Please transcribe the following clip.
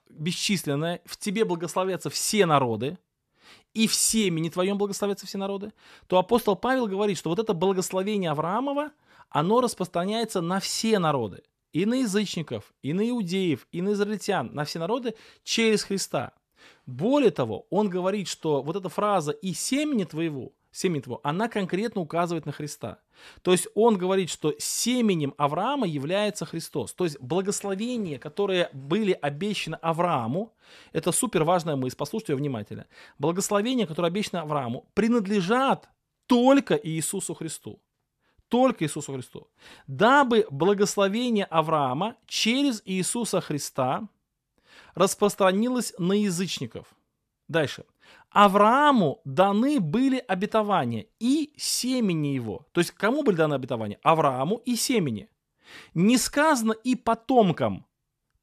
бесчисленное, в тебе благословятся все народы и всеми, не твоем благословятся все народы, то апостол Павел говорит, что вот это благословение Авраамова, оно распространяется на все народы, и на язычников, и на иудеев, и на израильтян, на все народы через Христа. Более того, он говорит, что вот эта фраза и семени твоего, Твой, она конкретно указывает на Христа. То есть он говорит, что семенем Авраама является Христос. То есть благословения, которые были обещаны Аврааму, это супер важная мысль, послушайте ее внимательно. Благословения, которые обещаны Аврааму, принадлежат только Иисусу Христу. Только Иисусу Христу. Дабы благословение Авраама через Иисуса Христа распространилось на язычников. Дальше. Аврааму даны были обетования и семени его. То есть кому были даны обетования? Аврааму и семени. Не сказано и потомкам,